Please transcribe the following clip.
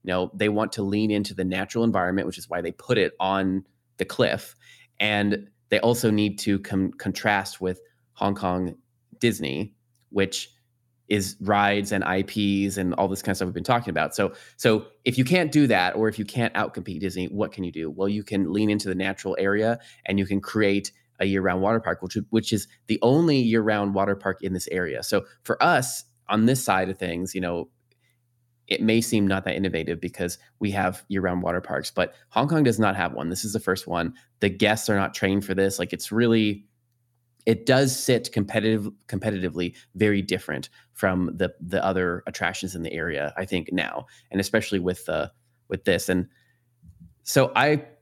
know they want to lean into the natural environment, which is why they put it on the cliff and they also need to come contrast with Hong Kong Disney, which, is rides and ips and all this kind of stuff we've been talking about so so if you can't do that or if you can't outcompete disney what can you do well you can lean into the natural area and you can create a year-round water park which, which is the only year-round water park in this area so for us on this side of things you know it may seem not that innovative because we have year-round water parks but hong kong does not have one this is the first one the guests are not trained for this like it's really it does sit competitive, competitively very different from the, the other attractions in the area, I think, now, and especially with, uh, with this. And so I,